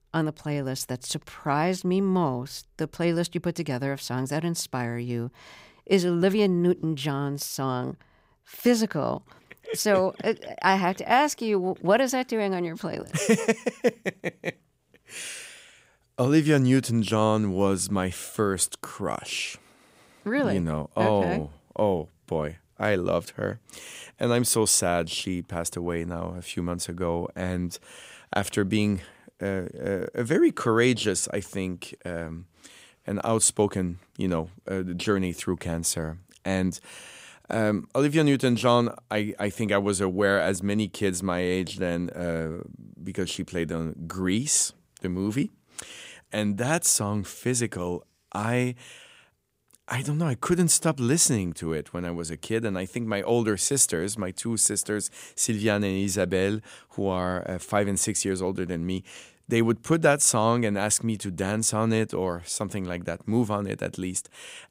on the playlist that surprised me most, the playlist you put together of songs that inspire you, is Olivia Newton John's song physical? So I have to ask you, what is that doing on your playlist? Olivia Newton John was my first crush. Really? You know, oh, okay. oh boy, I loved her. And I'm so sad she passed away now a few months ago. And after being a, a, a very courageous, I think. Um, an outspoken, you know, the uh, journey through cancer and um, Olivia Newton-John. I, I think I was aware, as many kids my age then, uh, because she played on *Grease* the movie, and that song, "Physical." I, I don't know. I couldn't stop listening to it when I was a kid, and I think my older sisters, my two sisters, Sylviane and Isabelle, who are uh, five and six years older than me they would put that song and ask me to dance on it or something like that move on it at least